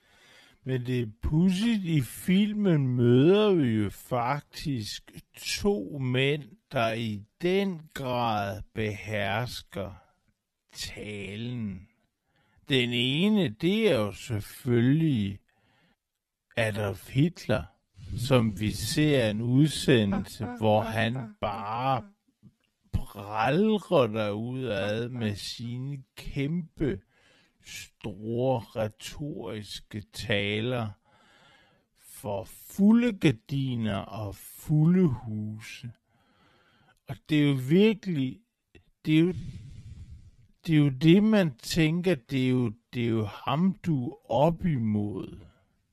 Men det er pudsigt, i filmen møder vi jo faktisk to mænd, der i den grad behersker talen. Den ene, det er jo selvfølgelig Adolf Hitler, som vi ser en udsendelse, hvor han bare ud af med sine kæmpe store retoriske taler for fulde gardiner og fulde huse. Og det er jo virkelig, det er jo det, er jo det man tænker, det er, jo, det er jo ham, du er op imod. Det